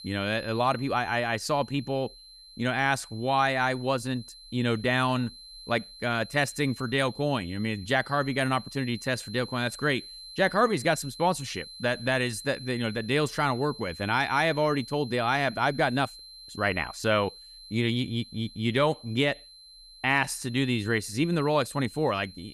you know a, a lot of people I, I I saw people you know ask why I wasn't you know down like uh, testing for Dale Coin you know I mean Jack Harvey got an opportunity to test for Dale Coin that's great Jack Harvey's got some sponsorship that that is that, that you know that Dale's trying to work with and I I have already told Dale I have I've got enough right now so you know you you, you don't get asked to do these races even the Rolex 24 like the